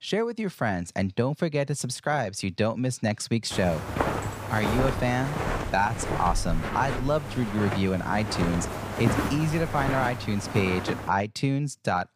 share with your friends and don't forget to subscribe so you don't miss next week's show. Are you a fan? That's awesome. I'd love to read your review in iTunes. It's easy to find our iTunes page at